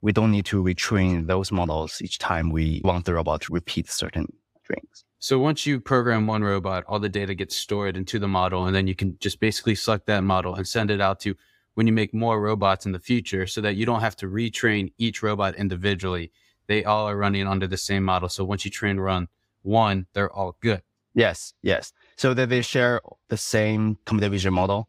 we don't need to retrain those models each time we want the robot to repeat certain things. So once you program one robot, all the data gets stored into the model, and then you can just basically select that model and send it out to when you make more robots in the future, so that you don't have to retrain each robot individually. They all are running under the same model. So once you train run one, they're all good. Yes, yes. So that they share the same computer vision model.